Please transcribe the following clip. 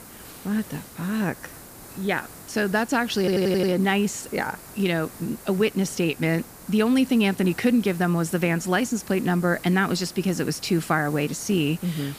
What the fuck? Yeah. So that's actually a nice, yeah. you know, a witness statement. The only thing Anthony couldn't give them was the van's license plate number. And that was just because it was too far away to see.